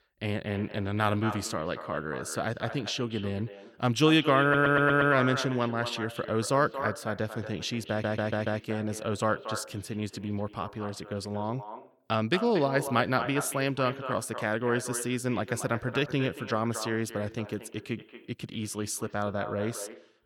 and and, and not a movie star like carter is so i, I think she'll get in um, julia garner i mentioned one last year for ozark I, so i definitely think she's back in as ozark just continues to be more popular as it goes along um, Big Little Lies might not be a slam dunk across the categories this season. Like I said, I'm predicting it for drama series, but I think it's it could it could easily slip out of that race.